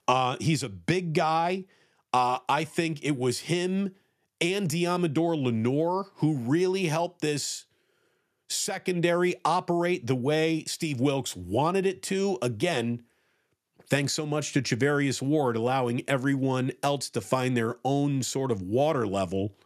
Uh, he's a big guy. Uh, I think it was him and Diamador Lenore who really helped this secondary operate the way Steve Wilks wanted it to. Again, Thanks so much to Chevarius Ward, allowing everyone else to find their own sort of water level.